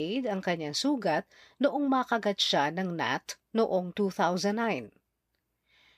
aid ang kanyang sugat noong makagat siya ng NAT noong 2009.